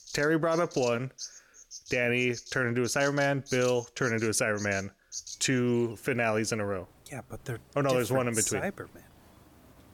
Terry brought up one. Danny turned into a Cyberman. Bill turned into a Cyberman. Two finales in a row. Yeah, but they're oh no, there's one in between. Cybermen.